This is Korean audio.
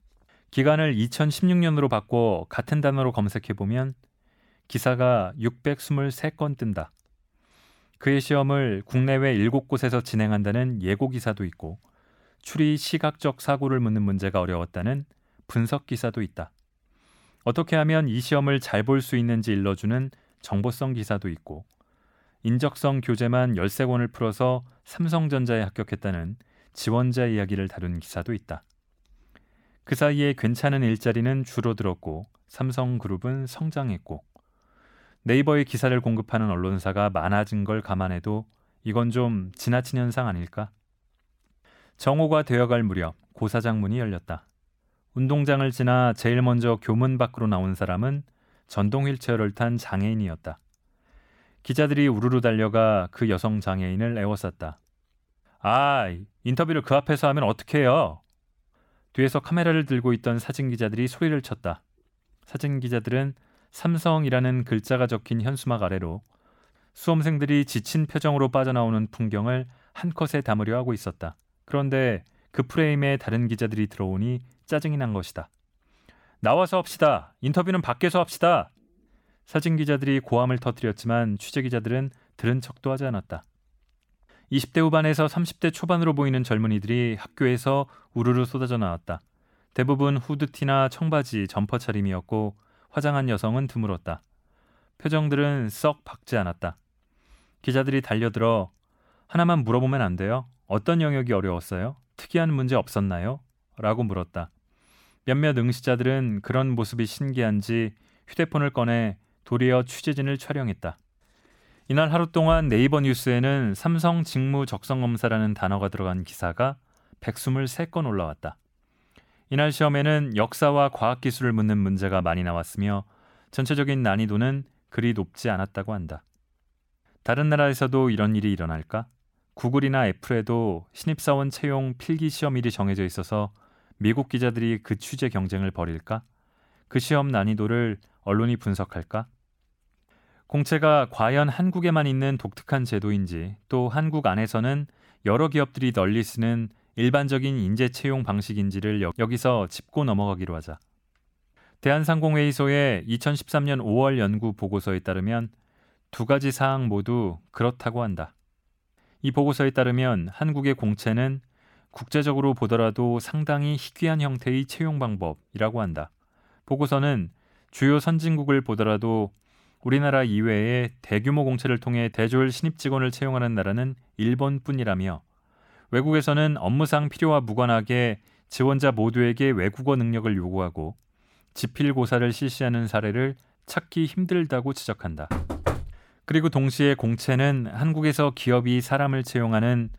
기간을 2016년으로 바꿔 같은 단어로 검색해보면 기사가 623건 뜬다. 그의 시험을 국내외 7곳에서 진행한다는 예고기사도 있고 추리 시각적 사고를 묻는 문제가 어려웠다는 분석 기사도 있다. 어떻게 하면 이 시험을 잘볼수 있는지 일러주는 정보성 기사도 있고 인적성 교재만 13권을 풀어서 삼성전자에 합격했다는 지원자 이야기를 다룬 기사도 있다. 그 사이에 괜찮은 일자리는 줄어들었고 삼성그룹은 성장했고 네이버의 기사를 공급하는 언론사가 많아진 걸 감안해도 이건 좀 지나친 현상 아닐까? 정오가 되어갈 무렵 고사장문이 열렸다. 운동장을 지나 제일 먼저 교문 밖으로 나온 사람은 전동 휠체어를 탄 장애인이었다. 기자들이 우르르 달려가 그 여성 장애인을 애워쌌다. 아이, 인터뷰를 그 앞에서 하면 어떡해요? 뒤에서 카메라를 들고 있던 사진 기자들이 소리를 쳤다. 사진 기자들은 삼성이라는 글자가 적힌 현수막 아래로 수험생들이 지친 표정으로 빠져나오는 풍경을 한 컷에 담으려 하고 있었다. 그런데 그 프레임에 다른 기자들이 들어오니 짜증이 난 것이다. 나와서 합시다. 인터뷰는 밖에서 합시다. 사진 기자들이 고함을 터뜨렸지만 취재 기자들은 들은 척도 하지 않았다. 20대 후반에서 30대 초반으로 보이는 젊은이들이 학교에서 우르르 쏟아져 나왔다. 대부분 후드티나 청바지, 점퍼 차림이었고 화장한 여성은 드물었다. 표정들은 썩 박지 않았다. 기자들이 달려들어 하나만 물어보면 안 돼요? 어떤 영역이 어려웠어요? 특이한 문제 없었나요? 라고 물었다. 몇몇 응시자들은 그런 모습이 신기한지 휴대폰을 꺼내 도리어 취재진을 촬영했다. 이날 하루 동안 네이버 뉴스에는 삼성 직무 적성 검사라는 단어가 들어간 기사가 백수물 세건 올라왔다. 이날 시험에는 역사와 과학 기술을 묻는 문제가 많이 나왔으며 전체적인 난이도는 그리 높지 않았다고 한다. 다른 나라에서도 이런 일이 일어날까? 구글이나 애플에도 신입사원 채용 필기 시험일이 정해져 있어서. 미국 기자들이 그 취재 경쟁을 벌일까? 그 시험 난이도를 언론이 분석할까? 공채가 과연 한국에만 있는 독특한 제도인지? 또 한국 안에서는 여러 기업들이 널리 쓰는 일반적인 인재 채용 방식인지를 여기서 짚고 넘어가기로 하자. 대한상공회의소의 2013년 5월 연구 보고서에 따르면 두 가지 사항 모두 그렇다고 한다. 이 보고서에 따르면 한국의 공채는 국제적으로 보더라도 상당히 희귀한 형태의 채용 방법이라고 한다. 보고서는 주요 선진국을 보더라도 우리나라 이외에 대규모 공채를 통해 대졸 신입 직원을 채용하는 나라는 일본 뿐이라며 외국에서는 업무상 필요와 무관하게 지원자 모두에게 외국어 능력을 요구하고 지필고사를 실시하는 사례를 찾기 힘들다고 지적한다. 그리고 동시에 공채는 한국에서 기업이 사람을 채용하는